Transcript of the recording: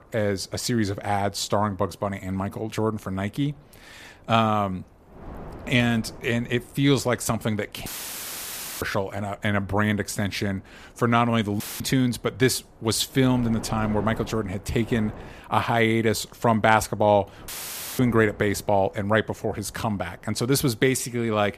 as a series of ads starring Bugs Bunny and Michael Jordan for Nike. Um. And, and it feels like something that came commercial and a, and a brand extension for not only the Looney Tunes, but this was filmed in the time where Michael Jordan had taken a hiatus from basketball, doing great at baseball, and right before his comeback. And so this was basically